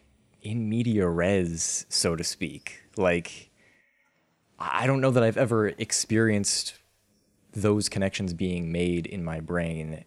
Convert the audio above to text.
In media res, so to speak. Like, I don't know that I've ever experienced those connections being made in my brain